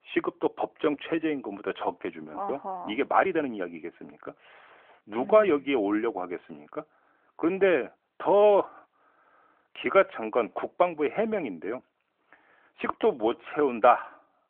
시급도 법정 최저임금보다 적게 주면서 어허. 이게 말이 되는 이야기겠습니까? 누가 여기에 오려고 하겠습니까? 그런데 더 기가 찬건 국방부의 해명인데요. 시급도 못 채운다